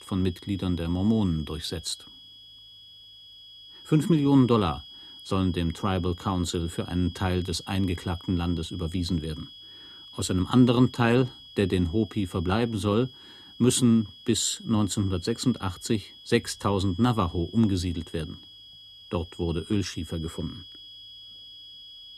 von Mitgliedern der Mormonen durchsetzt. Fünf Millionen Dollar sollen dem Tribal Council für einen Teil des eingeklagten Landes überwiesen werden. Aus einem anderen Teil, der den Hopi verbleiben soll, müssen bis 1986 6.000 Navajo umgesiedelt werden. Dort wurde Ölschiefer gefunden.